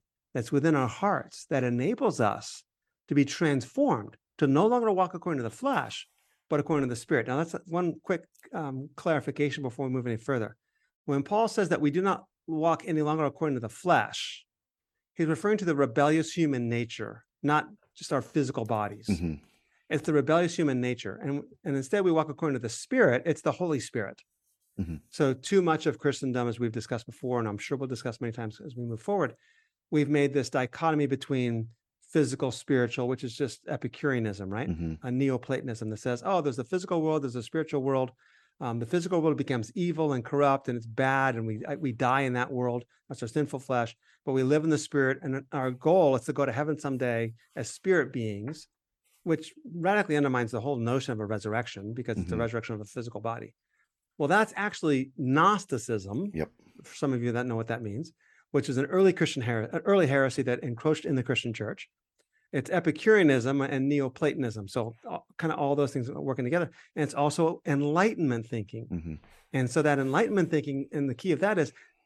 that's within our hearts that enables us to be transformed, to no longer walk according to the flesh, but according to the spirit. Now, that's one quick um, clarification before we move any further. When Paul says that we do not walk any longer according to the flesh, he's referring to the rebellious human nature, not just our physical bodies. Mm-hmm it's the rebellious human nature and, and instead we walk according to the spirit it's the holy spirit mm-hmm. so too much of christendom as we've discussed before and i'm sure we'll discuss many times as we move forward we've made this dichotomy between physical spiritual which is just epicureanism right mm-hmm. a neoplatonism that says oh there's the physical world there's a spiritual world um, the physical world becomes evil and corrupt and it's bad and we, we die in that world that's our sinful flesh but we live in the spirit and our goal is to go to heaven someday as spirit beings which radically undermines the whole notion of a resurrection because it's mm-hmm. a resurrection of a physical body. Well, that's actually Gnosticism. Yep. For some of you that know what that means, which is an early Christian her- an early heresy that encroached in the Christian church. It's Epicureanism and Neoplatonism. So, all, kind of all those things are working together. And it's also Enlightenment thinking. Mm-hmm. And so, that Enlightenment thinking, and the key of that is